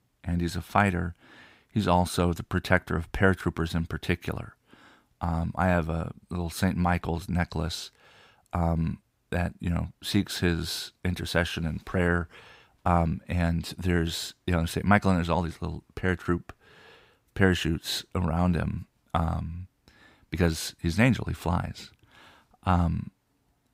and he's a fighter, he's also the protector of paratroopers in particular. Um, I have a little Saint Michael's necklace um, that you know seeks his intercession and prayer. Um, and there's, you know, St. Michael, and there's all these little paratroop parachutes around him um, because he's an angel, he flies. Um,